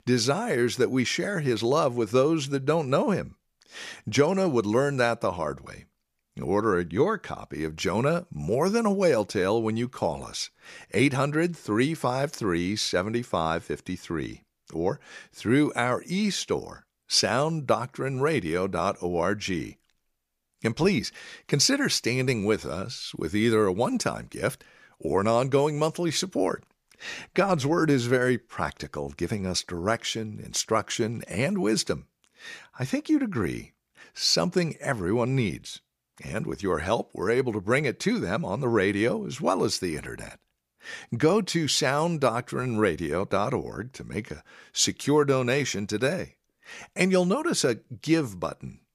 desires that we share his love with those that don't know him. Jonah would learn that the hard way. Order your copy of Jonah more than a whale tale when you call us 800-353-7553, or through our e-store sounddoctrineradio.org. And please consider standing with us with either a one-time gift or an ongoing monthly support. God's word is very practical, giving us direction, instruction, and wisdom. I think you'd agree, something everyone needs, and with your help, we're able to bring it to them on the radio as well as the internet. Go to sounddoctrineradio.org to make a secure donation today, and you'll notice a give button